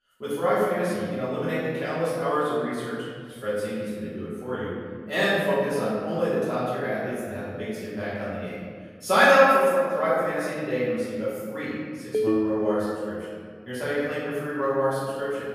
With Thrive Fantasy, you can eliminate the countless hours of research because Fred Zinke is going to do it for you and focus on only the top tier athletes that have the biggest impact on the game. Sign up for Thrive Fantasy today and receive a free six month RotoWire subscription. Here's how you claim your free RotoWire subscription.